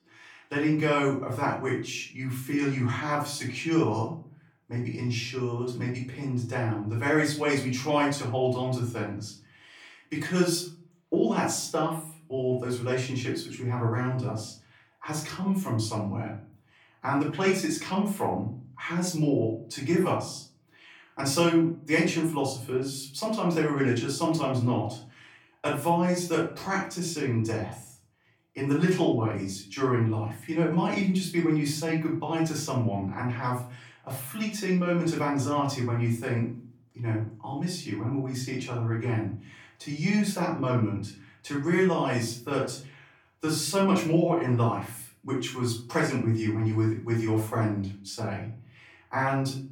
letting go of that which you feel you have secure, maybe insured, maybe pinned down, the various ways we try to hold on to things. Because all that stuff or those relationships which we have around us has come from somewhere. And the place it's come from has more to give us. And so the ancient philosophers, sometimes they were religious, sometimes not, advised that practicing death in the little ways during life, you know, it might even just be when you say goodbye to someone and have a fleeting moment of anxiety when you think, you know, I'll miss you. When will we see each other again? To use that moment to realize that there's so much more in life which was present with you when you were with your friend, say, and